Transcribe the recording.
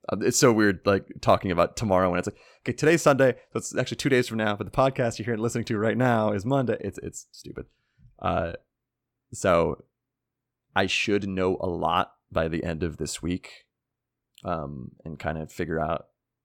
It's so weird, like talking about tomorrow when it's like okay, today's Sunday. So it's actually two days from now. But the podcast you're hearing listening to right now is Monday. It's it's stupid. Uh, so. I should know a lot by the end of this week um, and kind of figure out